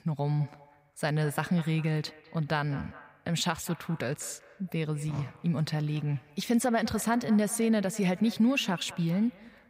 seine Sachen regelt und dann im Schach so tut, als wäre sie ihm unterlegen. Ich finde es aber interessant in der Szene, dass sie halt nicht nur Schach spielen,